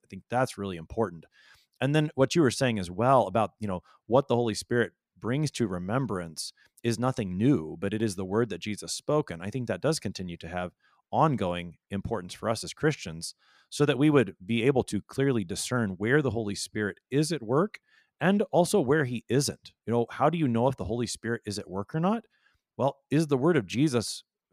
think that's really important and then what you were saying as well about you know what the holy spirit brings to remembrance is nothing new but it is the word that jesus spoke and i think that does continue to have ongoing importance for us as christians so that we would be able to clearly discern where the Holy Spirit is at work and also where he isn't you know how do you know if the Holy Spirit is at work or not well is the Word of Jesus